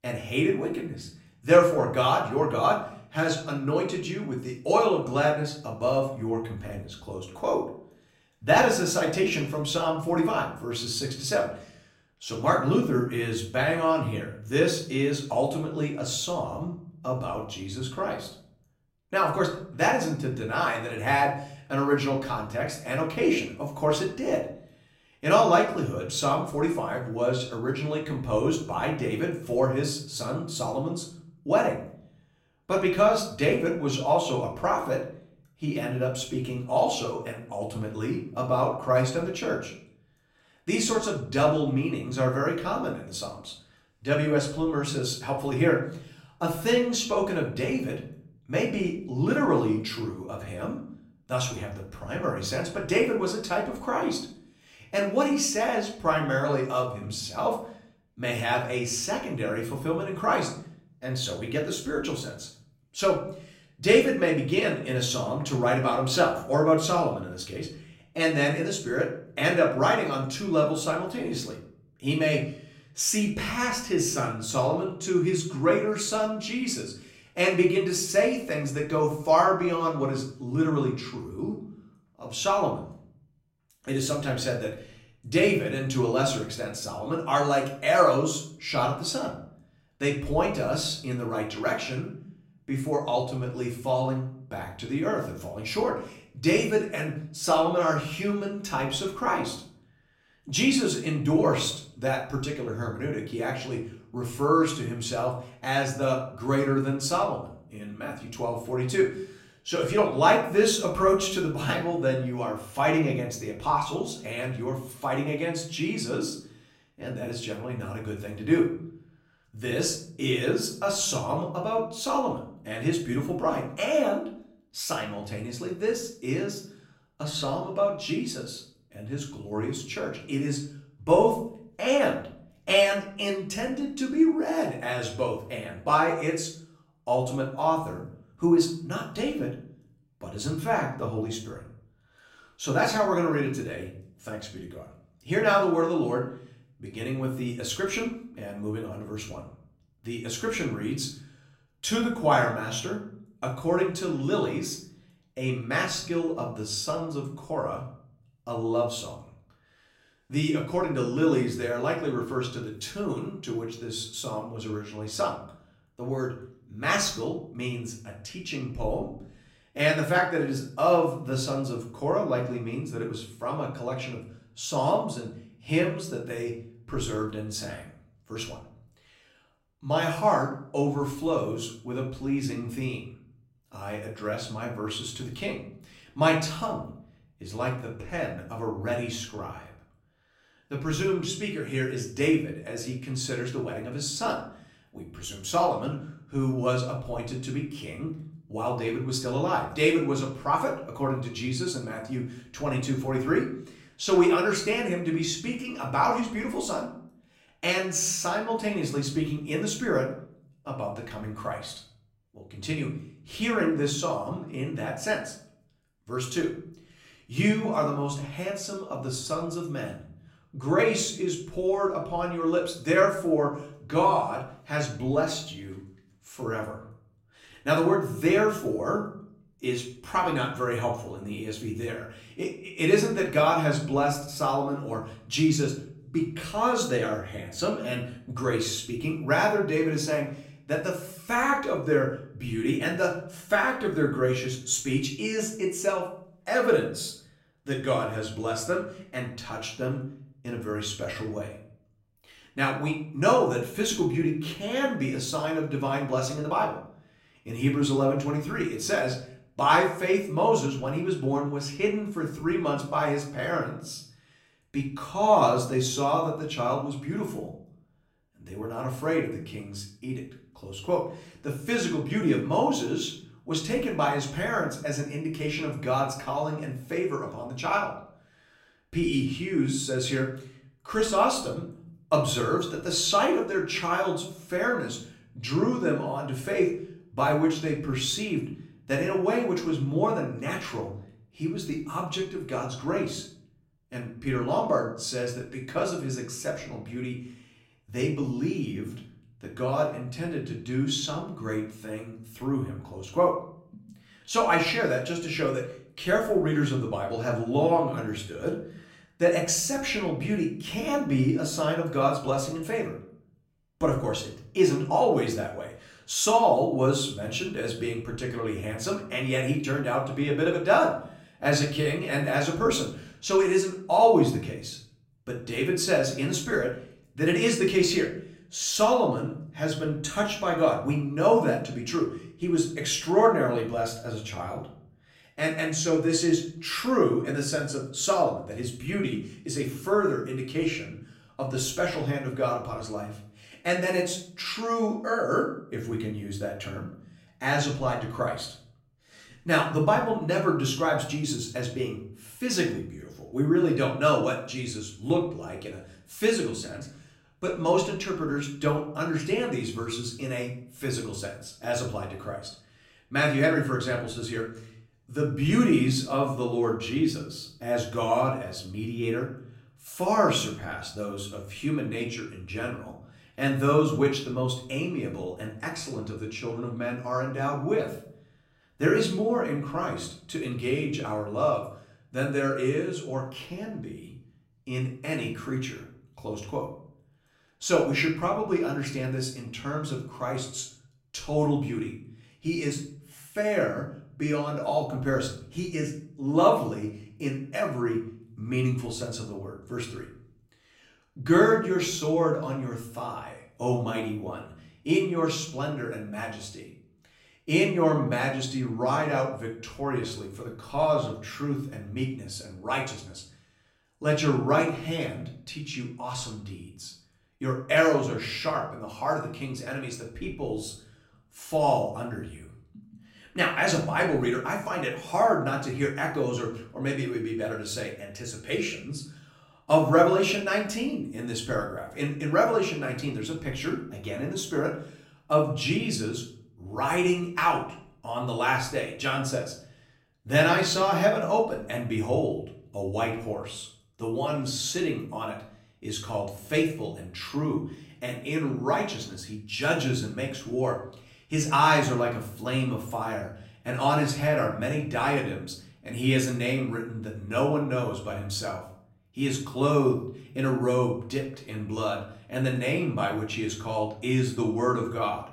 and hated wickedness. Therefore, God, your God, has anointed you with the oil of gladness above your companions. Closed quote. That is a citation from Psalm 45, verses 6 to 7. So Martin Luther is bang on here. This is ultimately a psalm about Jesus Christ. Now, of course, that isn't to deny that it had an original context and occasion. Of course, it did. In all likelihood, Psalm 45 was originally composed by David for his son Solomon's wedding. But because David was also a prophet, he ended up speaking also and ultimately about Christ and the church. These sorts of double meanings are very common in the Psalms. W.S. Plumer says helpfully here A thing spoken of David may be literally true of him, thus, we have the primary sense, but David was a type of Christ. And what he says primarily of himself may have a secondary fulfillment in Christ. And so we get the spiritual sense. So David may begin in a psalm to write about himself, or about Solomon in this case, and then in the spirit end up writing on two levels simultaneously. He may see past his son Solomon to his greater son Jesus and begin to say things that go far beyond what is literally true of Solomon. It is sometimes said that David, and to a lesser extent Solomon, are like arrows shot at the sun. They point us in the right direction before ultimately falling back to the earth and falling short. David and Solomon are human types of Christ. Jesus endorsed that particular hermeneutic. He actually refers to himself as the greater than Solomon in Matthew 12 42. So, if you don't like this approach to the Bible, then you are fighting against the apostles and you're fighting against Jesus, and that is generally not a good thing to do. This is a psalm about Solomon and his beautiful bride, and simultaneously, this is a psalm about Jesus and his glorious church. It is both and, and intended to be read as both and by its ultimate author who is not david but is in fact the holy spirit so that's how we're going to read it today thanks be to god. hear now the word of the lord beginning with the ascription and moving on to verse one the ascription reads to the choir master according to lilies a maskil of the sons of korah a love song the according to lilies there likely refers to the tune to which this psalm was originally sung the word. Maskell means a teaching poem, and the fact that it is of the sons of Korah likely means that it was from a collection of psalms and hymns that they preserved and sang. Verse 1. My heart overflows with a pleasing theme. I address my verses to the king. My tongue is like the pen of a ready scribe. The presumed speaker here is David, as he considers the wedding of his son. We presume Solomon, who was appointed to be king while David was still alive. David was a prophet, according to Jesus in Matthew 22, 43. So we understand him to be speaking about his beautiful son and simultaneously speaking in the spirit about the coming Christ. We'll continue hearing this psalm in that sense. Verse 2 You are the most handsome of the sons of men. Grace is poured upon your lips. Therefore, God has blessed you forever. Now, the word therefore is probably not very helpful in the ESV there. It isn't that God has blessed Solomon or Jesus because they are handsome and grace speaking. Rather, David is saying that the fact of their beauty and the fact of their gracious speech is itself evidence that God has blessed them and touched them. In a very special way. Now, we know that physical beauty can be a sign of divine blessing in the Bible. In Hebrews 11 23, it says, By faith, Moses, when he was born, was hidden for three months by his parents because they saw that the child was beautiful and they were not afraid of the king's edict. Close quote. The physical beauty of Moses was taken by his parents as an indication of God's calling and favor upon the child. P.E. Hughes says here, Chris Astum observes that the sight of their child's fairness drew them on to faith by which they perceived that in a way which was more than natural he was the object of God's grace. And Peter Lombard says that because of his exceptional beauty they believed that God intended to do some great thing through him. Close quote. So I share that just to show that Careful readers of the Bible have long understood that exceptional beauty can be a sign of God's blessing and favor. But of course, it isn't always that way. Saul was mentioned as being particularly handsome, and yet he turned out to be a bit of a dud as a king and as a person. So it isn't always the case. But David says in the spirit that it is the case here Solomon has been touched by God. We know that to be true. He was extraordinarily blessed as a child. And, and so, this is true in the sense of Solomon, that his beauty is a further indication of the special hand of God upon his life. And then it's truer, if we can use that term, as applied to Christ. Now, the Bible never describes Jesus as being physically beautiful. We really don't know what Jesus looked like in a physical sense, but most interpreters don't understand these verses in a physical sense as applied to Christ. Matthew Henry, for example, says here, the beauties of the Lord Jesus, as God, as mediator, far surpass those of human nature in general, and those which the most amiable and excellent of the children of men are endowed with. There is more in Christ to engage our love than there is or can be in any creature. Quote. So we should probably understand this in terms of Christ's total beauty. He is fair. Beyond all comparison. He is lovely in every meaningful sense of the word. Verse 3 Gird your sword on your thigh, O mighty one, in your splendor and majesty. In your majesty, ride out victoriously for the cause of truth and meekness and righteousness. Let your right hand teach you awesome deeds. Your arrows are sharp in the heart of the king's enemies, the peoples fall under you. Now as a bible reader i find it hard not to hear echoes or or maybe it would be better to say anticipations of revelation 19 in this paragraph in in revelation 19 there's a picture again in the spirit of jesus riding out on the last day john says then i saw heaven open and behold a white horse the one sitting on it is called faithful and true, and in righteousness he judges and makes war. His eyes are like a flame of fire, and on his head are many diadems, and he has a name written that no one knows but himself. He is clothed in a robe dipped in blood, and the name by which he is called is the Word of God.